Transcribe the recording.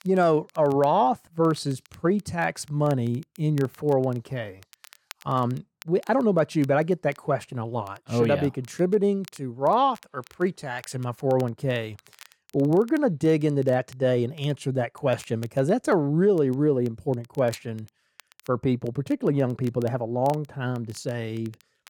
you know, a Roth versus pre tax money in your 401k. Um, we, I don't know about you, but I get that question a lot Should oh, yeah. I be contributing to Roth or pre tax in my 401k? Well, we're going to dig into that today and answer that question because that's a really, really important question for people, particularly young people that have a long time to save.